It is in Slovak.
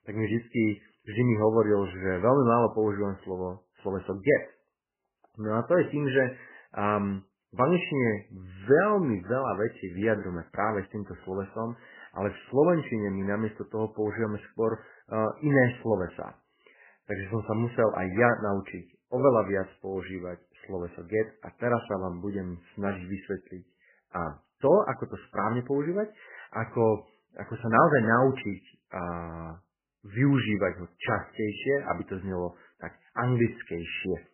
tak mi vždy, vždy mi hovoril, že veľmi málo používam slovo, sloveso get. No a to je tým, že v angličtine veľmi veľa vecí vyjadrujeme práve s týmto slovesom, ale v slovenčine my namiesto toho používame skôr iné slovesa. Takže som sa musel aj ja naučiť oveľa viac používať sloveso get a teraz sa vám budem snažiť vysvetliť a to, ako to správne používať, ako, ako sa naozaj naučiť a využívať ho častejšie, aby to znelo tak anglickejšie.